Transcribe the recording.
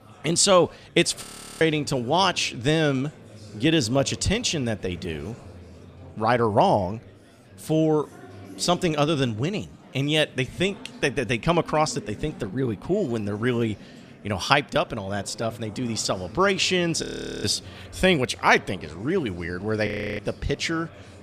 And so it's frustrating to watch them get as much attention that they do, right or wrong, for something other than winning. And yet they think that they come across that they think they're really cool when they're really you know hyped up and all that stuff and they do these celebrations and this thing which i think is really weird where they make the pitcher